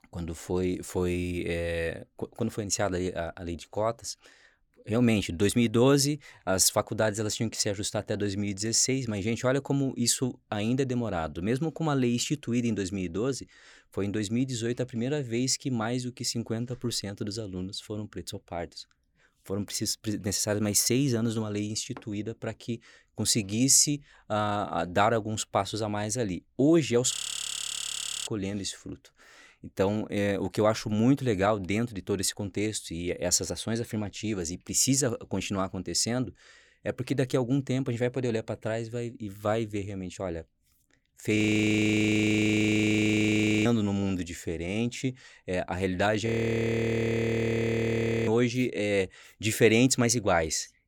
quando foi foi é, quando foi iniciada a, a lei de cotas realmente em 2012 as faculdades elas tinham que se ajustar até 2016 mas gente olha como isso ainda é demorado mesmo com uma lei instituída em 2012 foi em 2018 a primeira vez que mais do que 50% dos alunos foram pretos ou pardos foram precisos, necessários mais seis anos de uma lei instituída para que conseguisse uh, dar alguns passos a mais ali hoje aos colhendo esse fruto então é, o que eu acho muito legal dentro de todo esse contexto e essas ações afirmativas e precisa continuar acontecendo é porque daqui a algum tempo a gente vai poder olhar para trás e vai e vai ver realmente olha fez vivendo no mundo diferente é, a realidade hoje é, diferentes mas iguais